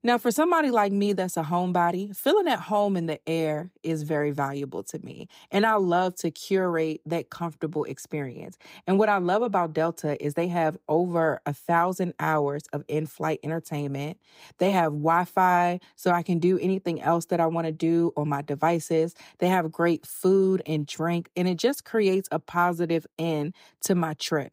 now for somebody like me that's a homebody feeling at home in the air is very valuable to me and i love to curate that comfortable experience and what i love about delta is they have over a thousand hours of in-flight entertainment they have wi-fi so i can do anything else that i want to do on my devices they have great food and drink and it just creates a positive end to my trip